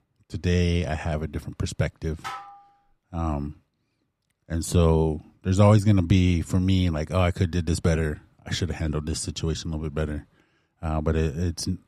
Today, I have a different perspective. Um, and so there's always going to be, for me, like, oh, I could did this better. I should have handled this situation a little bit better. Uh, but it, it's